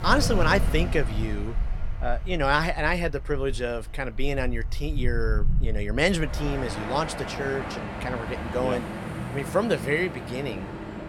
honestly when i think of you uh, you know I, and i had the privilege of kind of being on your team your you know your management team as you launched the church and kind of were getting going yep. I mean, from the very beginning,